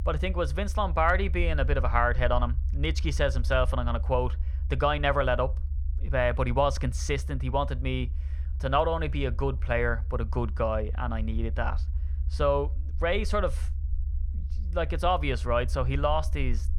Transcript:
But I think it was Vince Lombardi being a bit of a hard head on him. Nitschke says himself, and I'm going to quote, the guy never let up, but he was consistent. He wanted me to not only be a good player, but a good guy. And I needed that. So Ray sort of, like, it's obvious, right? So he lost his